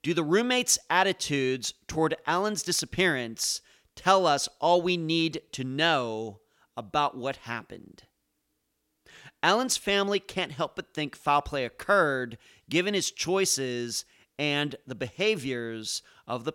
do the roommates' attitudes toward Alan's disappearance tell us all we need to know about what happened? Alan's family can't help but think foul play occurred given his choices and the behaviors of the